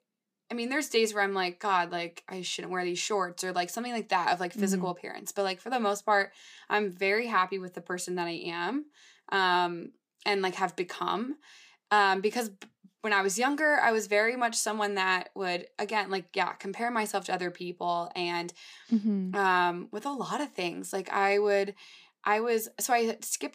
I mean there's days where I'm like god like I shouldn't wear these shorts or like something like that of like physical mm-hmm. appearance but like for the most part I'm very happy with the person that I am um and like have become um because b- when I was younger I was very much someone that would again like yeah compare myself to other people and mm-hmm. um, with a lot of things like I would I was so I